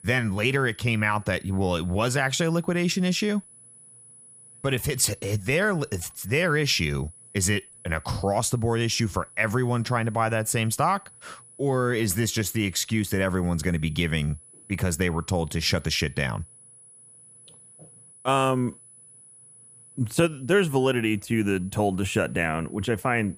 then later it came out that well it was actually a liquidation issue but if it's, if, if it's their issue is it an across the board issue for everyone trying to buy that same stock or is this just the excuse that everyone's going to be giving because they were told to shut the shit down um. So, there's validity to the told to shut down, which I find